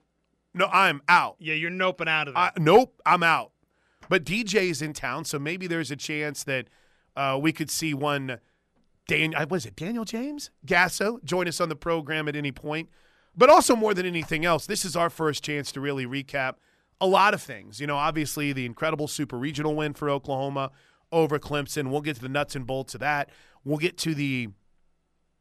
no, I'm out. Yeah, you're noping out of it. Nope, I'm out. But DJ's in town, so maybe there's a chance that uh, we could see one. Dan, was it Daniel James Gasso? Join us on the program at any point. But also more than anything else, this is our first chance to really recap. A lot of things, you know. Obviously, the incredible super regional win for Oklahoma over Clemson. We'll get to the nuts and bolts of that. We'll get to the